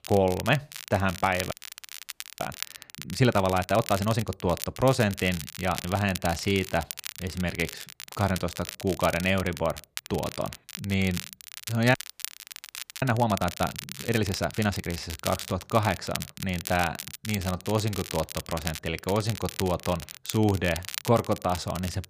tähän päivään, sillä tavalla, että ottaa sen osinkotuottoprosentin ja vähentää siitä esimerkiksi 12 kuukauden Euribor-tuoton, niin on jännä huomata, että edellisessä finanssikriisissä 2008, niin tämä niin sanottu osinkotuottoprosentti, eli osinkotuoton suhde, Korkotasoa, niin se